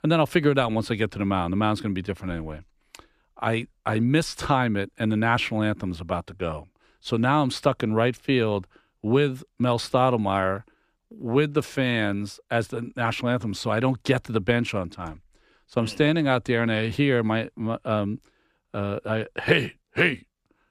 and then I'll figure it out once I get to the mound. The mound's going to be different anyway. I I time it, and the national anthem is about to go. So now I'm stuck in right field with Mel Stottlemyre with the fans as the national anthem, so I don't get to the bench on time. So I'm standing out there and I hear my, my um, uh, I, hey, hey.